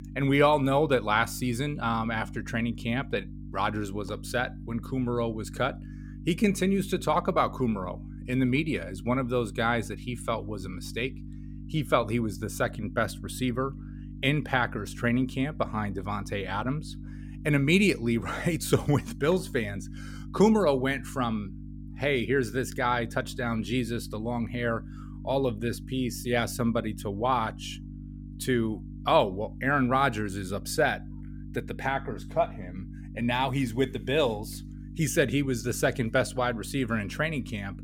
and we all know that last season um, after training camp that rodgers was upset when kumaro was cut he continues to talk about kumaro in the media as one of those guys that he felt was a mistake he felt he was the second best receiver in Packers training camp behind DeVonte Adams and immediately right so with Bills fans Kumara went from hey here's this guy touchdown Jesus the long hair all of this piece yeah somebody to watch to oh well Aaron Rodgers is upset that the Packers cut him and now he's with the Bills he said he was the second best wide receiver in training camp